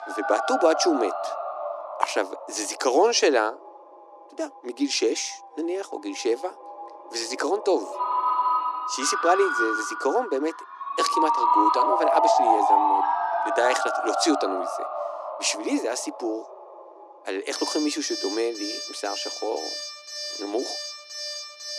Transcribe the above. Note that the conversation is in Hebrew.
ובעטו בו עד שהוא מת. עכשיו, זה זיכרון שלה, אתה יודע, מגיל 6 נניח, או גיל 7, וזה זיכרון טוב. כשהיא סיפרה לי את זה, זה זיכרון באמת... איך כמעט הרגו אותנו, אבל אבא שלי יזם עוד ידע איך לה, להוציא אותנו מזה. בשבילי זה היה סיפור על איך לוקחים מישהו שדומה לי, עם שיער שחור, נמוך,